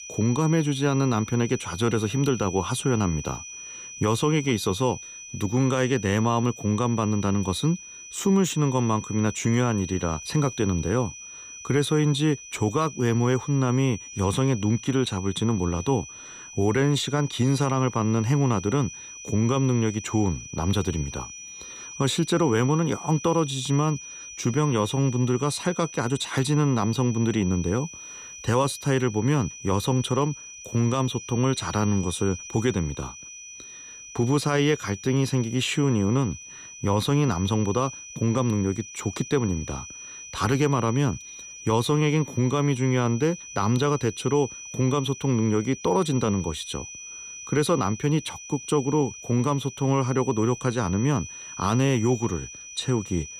공감해주지 않는 남편에게 좌절해서 힘들다고 하소연합니다. 여성에게 있어서 누군가에게 내 마음을 공감받는다는 것은 숨을 쉬는 것만큼이나 중요한 일이라 생각되는데요. 그래서인지 조각 외모의 훈남이 여성의 눈길을 잡을지는 몰라도 오랜 시간 긴 사랑을 받는 행운아들은 공감 능력이 좋은 남자들입니다. 실제로 외모는 영 떨어지지만 주변 여성분들과 살갑게 아주 잘지는 남성분들이 있는데요. 대화 스타일을 보면 여성처럼 공감 소통을 잘하는 것을 보게 됩니다. 부부 사이에 갈등이 생기기 쉬운 이유는 여성이 남성보다 공감 능력이 좋기 때문입니다. 다르게 말하면. 여성에겐 공감이 중요한데 남자가 대체로 공감 소통 능력이 떨어진다는 것이죠. 그래서 남편이 적극적으로 공감 소통을 하려고 노력하지 않으면 아내의 요구를 채우기